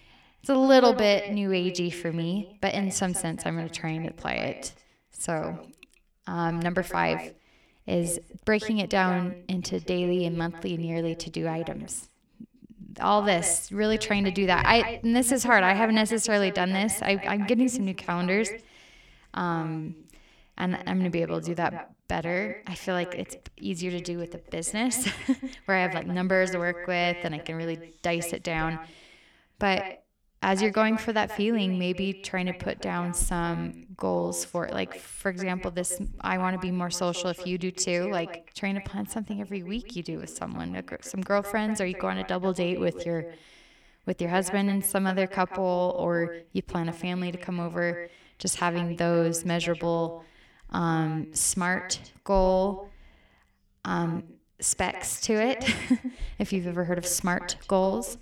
It's a little bit New Agey for me, but in some sense I'm gonna try and apply it. So um, number five. Is breaking it down into daily and monthly nearly and to-do items. All this, really trying to do that. I and this is hard. I haven't necessarily done this. I, I'm getting some new calendars, um, and I'm gonna be able to do that better. I feel like it's easier to do with a business where I have like numbers to work with and I can really dice it down. But as you're going for that feeling, maybe trying to put down some goals for it. Like, for example, this: I want to be more social. If you do too, like trying to plan something every week. You do with someone, a gr- some girlfriends, or you go on a double date with your, with your husband and some other couple, or you plan a family to come over. Just having those measurable, um, smart goal, um, specs to it. if you've ever heard of smart goals.